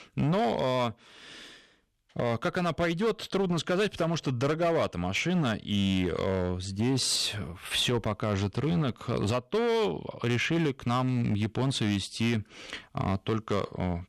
Но. А... Как она пойдет, трудно сказать, потому что дороговата машина, и здесь все покажет рынок. Зато решили к нам японцы вести только